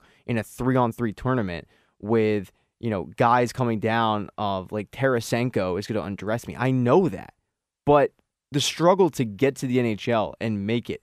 in a three on three tournament with you know guys coming down of like Tarasenko is going to undress me. I know that, but the struggle to get to the NHL and make it